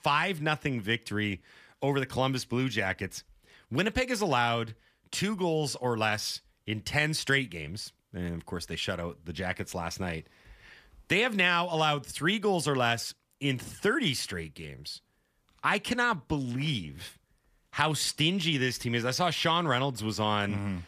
five nothing victory over the Columbus Blue Jackets. Winnipeg has allowed two goals or less in 10 straight games, and of course they shut out the Jackets last night. They have now allowed three goals or less in 30 straight games. I cannot believe how stingy this team is. I saw Sean Reynolds was on